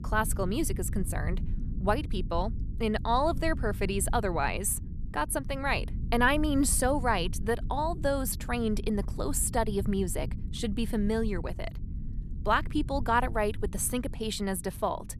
classical music is concerned, white people in all of their perfidies otherwise got something right and i mean so right that all those trained in the close study of music should be familiar with it black people got it right with the syncopation as default